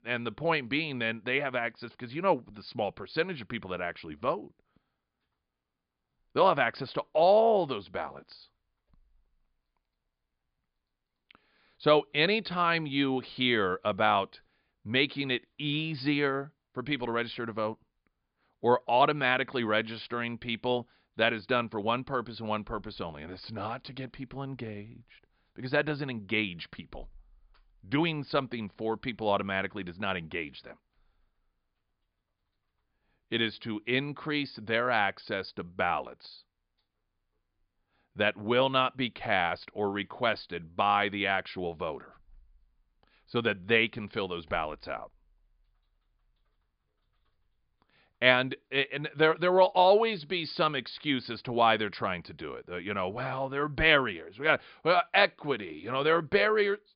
and the point being then they have access because you know the small percentage of people that actually Actually vote. They'll have access to all those ballots. So anytime you hear about making it easier for people to register to vote, or automatically registering people, that is done for one purpose and one purpose only. And it's not to get people engaged, because that doesn't engage people. Doing something for people automatically does not engage them. It is to increase their access to ballots that will not be cast or requested by the actual voter so that they can fill those ballots out. And, and there, there will always be some excuse as to why they're trying to do it. You know, well, there are barriers. We got well, equity. You know, there are barriers,